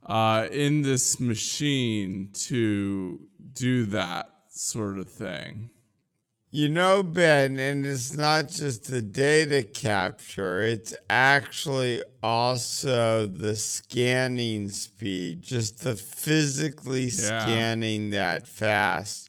uh, in this machine to do that sort of thing you know ben and it's not just the data capture it's actually also the scanning speed just the physically yeah. scanning that fast